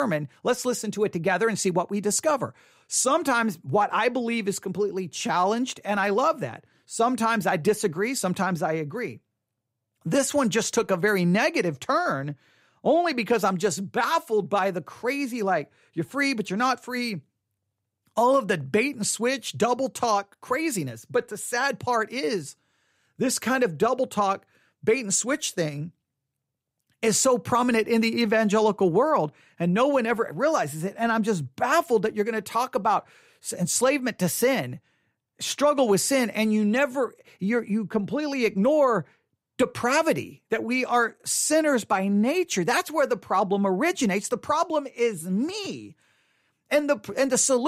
Let's listen to it together and see what we discover. Sometimes what I believe is completely challenged and I love that. Sometimes I disagree, sometimes I agree. This one just took a very negative turn only because I'm just baffled by the crazy like you're free but you're not free all of the bait and switch, double talk, craziness. But the sad part is this kind of double talk, bait and switch thing is so prominent in the evangelical world and no one ever realizes it and I'm just baffled that you're going to talk about enslavement to sin, struggle with sin and you never you you completely ignore depravity that we are sinners by nature. That's where the problem originates. The problem is me. And the and the